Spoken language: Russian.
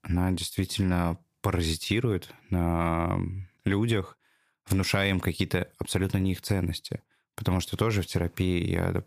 она действительно паразитирует на людях, внушая им какие-то абсолютно не их ценности. Потому что тоже в терапии я,